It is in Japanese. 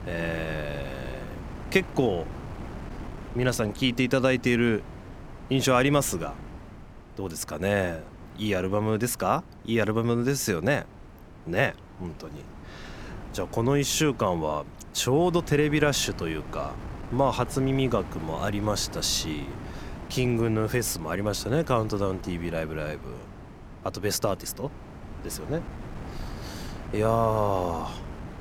、えー、結構皆さん聞いていただいている印象ありますがどうですかねいいいいアルバムですかいいアルルババムムでですすかよねね本当にじゃあこの1週間はちょうどテレビラッシュというかまあ初耳学もありましたしキング・ヌーフェスもありましたね「カウントダウン t v ライブライブ」あと「ベストアーティスト」ですよねいや